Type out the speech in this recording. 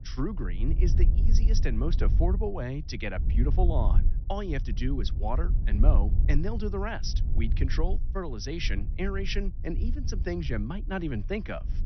True Green is the easiest and most affordable way to get a beautiful lawn. All you have to do is water and mow, and they'll do the rest: weed control, fertilization, aeration, and even some things you might not even think of.